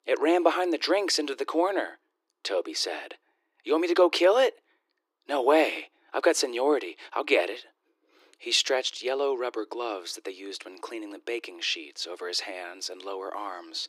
It ran behind the drinks into the corner, Toby said. You want me to go kill it? No way. I've got seniority. I'll get it. He stretched yellow rubber gloves that they used when cleaning the baking sheets over his hands and lower arms,